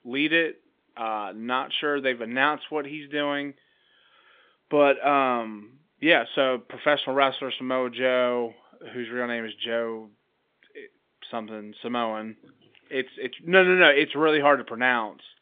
lead it. Uh, not sure they've announced what he's doing, but um, yeah. So professional wrestler Samoa Joe, whose real name is Joe something Samoan. It's it's no no no. It's really hard to pronounce.